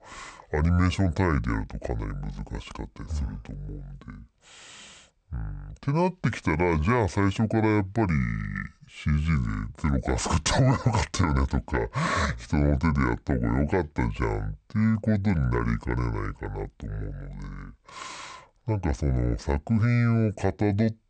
アニメーション単位でやるとかなり難しかったりすると思うんで。うんうん、ってなってきたらじゃあ最初からやっぱり CG でゼロから作った方がよかったよねとか、うん、人の手でやった方がよかったじゃんっていうことになりかねないかなと思うのでなんかその作品をかたどっ